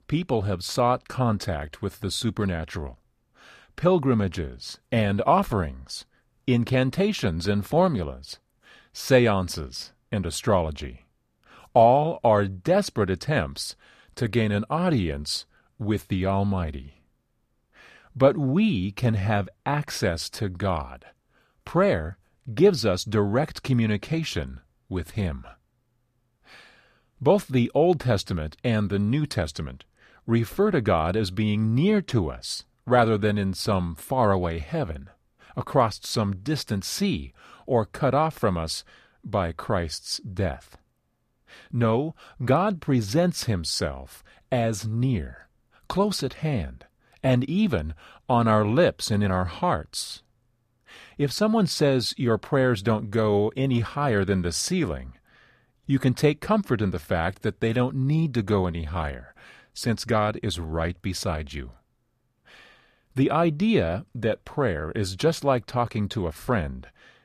people have sought contact with the supernatural. Pilgrimages and offerings, incantations and formulas, seances and astrology, all are desperate attempts to gain an audience. With the Almighty. But we can have access to God. Prayer gives us direct communication with Him. Both the Old Testament and the New Testament refer to God as being near to us rather than in some faraway heaven, across some distant sea, or cut off from us by Christ's death. No, God presents Himself as near close at hand, and even on our lips and in our hearts. If someone says your prayers don't go any higher than the ceiling, you can take comfort in the fact that they don't need to go any higher, since God is right beside you. The idea that prayer is just like talking to a friend